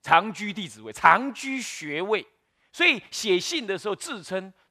长居弟子位，长居学位，所以写信的时候自称